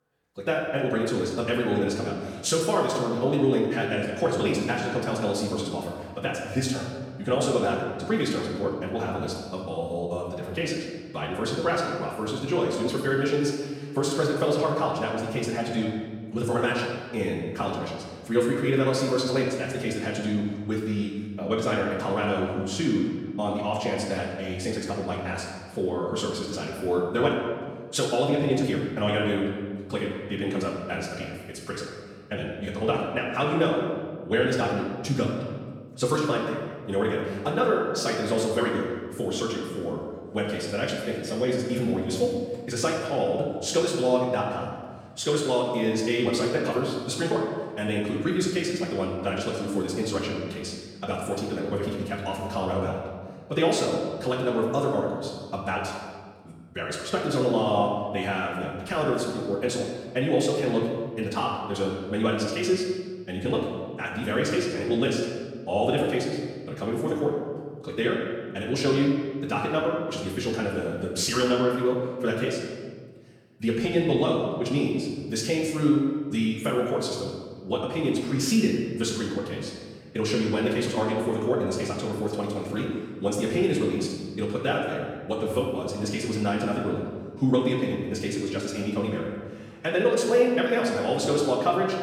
Click that, and it will bring you to a list of every ruling that has come out. So far, this term, the only ruling ha- that is the court has released is Ashes and Hotels LLC versus Lawfer. But that's this term. You can also go back to previous terms of the court, and it will have a list of all of the different cases Biden versus Nebraska, Groff versus DeJoy, Students for Fair Admissions versus President and Fellows of Harvard College. That was the case that had to do with affirmative action in college admissions. 303 creative LLC versus Elenus. That's the case that had to do with the uh, web designer in Colorado who sued on the off chance that a same-sex couple might ask for her services designing for their wedding. So all of the opinions are here, and all you got to do, click it. the opinion comes up as a PDF. It's pretty simple. And then you get the whole document. Now how do you know where in this document? to go so first you find it there you know where to get it another site that is also very good for searching for web cases that i actually think in some ways is even more useful is a site called scotusblog.com scotusblog is a website that covers the supreme court and they include previews of cases like the one that i just looked through for this insurrection case about the 14th amendment whether he can be kept off of the colorado ballot but they also collect a number of other articles about various perspectives on the law, they have, you know, the calendar of the Supreme Court and so on. And you also can look in the top, there's a menu item that says cases, and you can look at the various cases, and it will list all the different cases that are coming before the court. Click there, and it will show you the docket number, which is the official kind of the, the serial number, if you will. For that case, the opinion below, which means this came through the federal court system, what opinions preceded the Supreme Court case. It'll show you when the case was argued before the court, in this case, October 4th, 2023. Once the opinion is released, it'll put that up there, what the vote was. In this case, it was a nine to nothing ruling. Who wrote the opinion? In this case, it was Justice Amy Coney Barrett. And then it'll explain everything else. It'll have all the SCOTUS blog coverage.